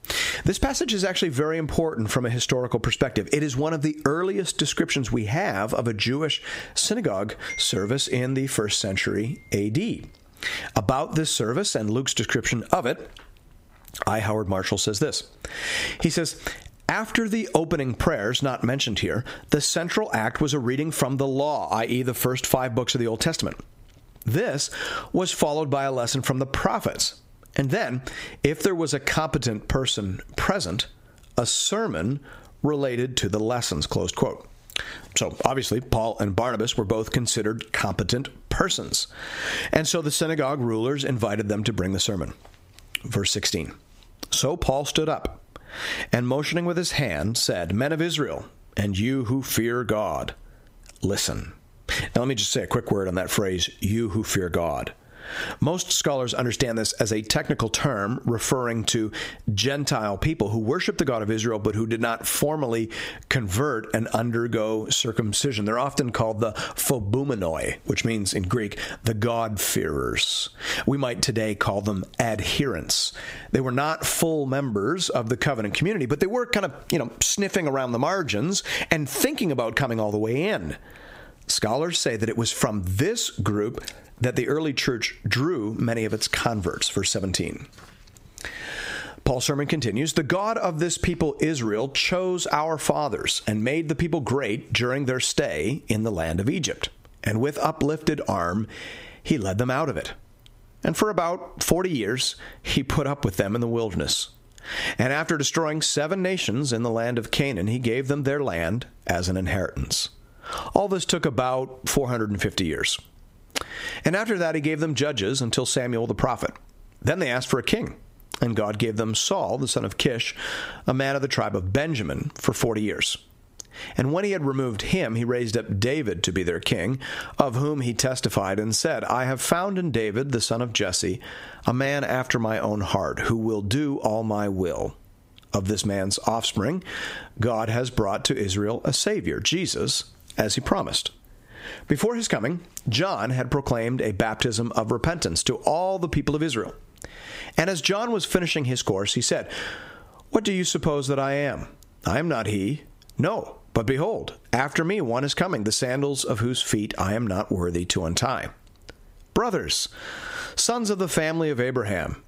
This passage is actually very important from a historical perspective. It is one of the earliest descriptions we have of a Jewish synagogue service in the first century AD. About this service and Luke's description of it, I. Howard Marshall says this. He says, After the opening prayers, not mentioned here, the central act was a reading from the law, i.e., the first five books of the Old Testament. This was followed by a lesson from the prophets. And then, if there was a competent person present, a sermon related to the lessons closed quote. So obviously Paul and Barnabas were both considered competent persons. And so the synagogue rulers invited them to bring the sermon, verse 16. So Paul stood up and motioning with his hand, said, "Men of Israel, and you who fear God, listen. Now let me just say a quick word on that phrase, "you who fear God." Most scholars understand this as a technical term referring to Gentile people who worship the God of Israel but who did not formally convert and undergo circumcision. They're often called the Phobuminoi, which means in Greek the God-fearers. We might today call them adherents. They were not full members of the covenant community, but they were kind of you know sniffing around the margins and thinking about coming all the way in. Scholars say that it was from this group. That the early church drew many of its converts. Verse 17. Paul's sermon continues The God of this people, Israel, chose our fathers and made the people great during their stay in the land of Egypt. And with uplifted arm, he led them out of it. And for about 40 years, he put up with them in the wilderness. And after destroying seven nations in the land of Canaan, he gave them their land as an inheritance. All this took about 450 years. And after that, he gave them judges until Samuel the prophet. Then they asked for a king, and God gave them Saul, the son of Kish, a man of the tribe of Benjamin, for forty years. And when he had removed him, he raised up David to be their king, of whom he testified, and said, I have found in David, the son of Jesse, a man after my own heart, who will do all my will. Of this man's offspring, God has brought to Israel a Savior, Jesus, as he promised. Before his coming, John had proclaimed a baptism of repentance to all the people of Israel. And as John was finishing his course, he said, What do you suppose that I am? I am not he. No, but behold, after me one is coming, the sandals of whose feet I am not worthy to untie. Brothers, sons of the family of Abraham,